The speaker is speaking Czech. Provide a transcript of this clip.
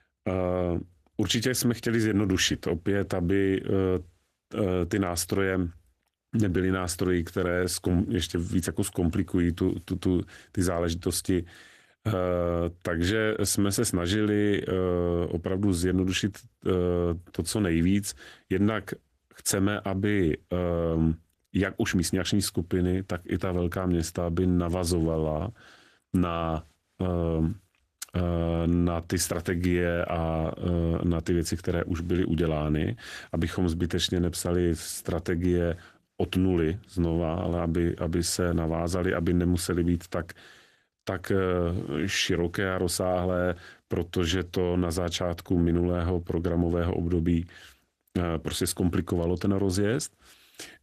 Určitě jsme chtěli zjednodušit opět, aby ty nástroje nebyly nástroji, které ještě víc jako zkomplikují tu, tu, tu, ty záležitosti. Takže jsme se snažili opravdu zjednodušit to, co nejvíc. Jednak chceme, aby jak už místní skupiny, tak i ta velká města by navazovala na, na, ty strategie a na ty věci, které už byly udělány, abychom zbytečně nepsali strategie od nuly znova, ale aby, aby se navázali, aby nemuseli být tak, tak široké a rozsáhlé, protože to na začátku minulého programového období prostě zkomplikovalo ten rozjezd.